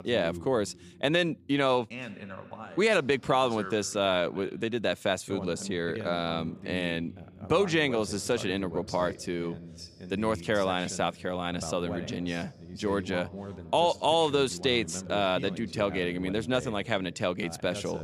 yeah, of course. And then, you know, we had a big problem with this. Uh, w- they did that fast food list here. Um, and Bojangles is such an integral part to the North Carolina, South Carolina, Southern Virginia, Georgia. All, all of those states uh, that do tailgating. I mean, there's nothing like having a tailgate special